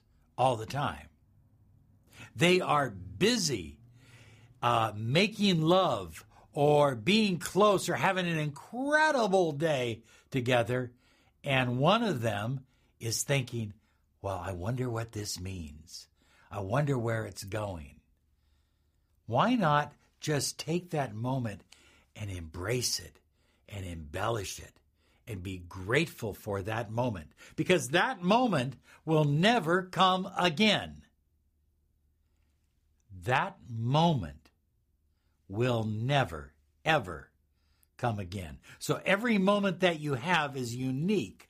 all the time. They are busy uh, making love. Or being close or having an incredible day together. And one of them is thinking, well, I wonder what this means. I wonder where it's going. Why not just take that moment and embrace it and embellish it and be grateful for that moment? Because that moment will never come again. That moment. Will never, ever come again. So every moment that you have is unique